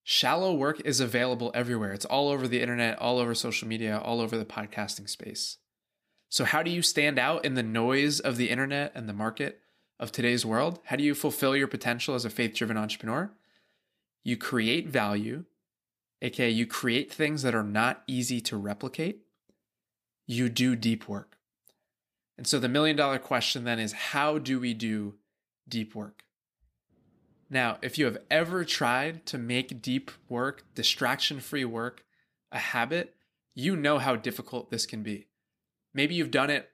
Shallow work is available everywhere. It's all over the internet, all over social media, all over the podcasting space. So how do you stand out in the noise of the internet and the market of today's world? How do you fulfill your potential as a faith driven entrepreneur? You create value. AKA, you create things that are not easy to replicate, you do deep work. And so the million dollar question then is how do we do deep work? Now, if you have ever tried to make deep work, distraction free work, a habit, you know how difficult this can be. Maybe you've done it